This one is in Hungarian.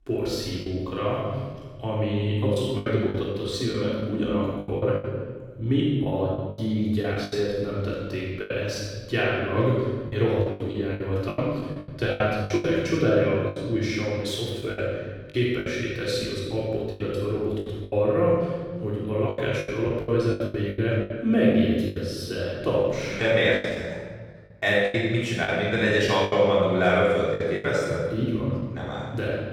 porszívókra, ami abszolút megdobogtatta a szívemet, ugyanakkor mi a gyíkgyászért nem tették be ezt gyárilag, én rohadtul hiányoltam, tehát csodák csodája az új Xiaomi szoftver képessé teszi az appot, illetve a robotot arra, hogy a lakásod alaprajzát végre megjegyezze. Taps! De miért? Eddig mit csinált? Minden egyes alkalommal nulláról te? Így van? Nem. De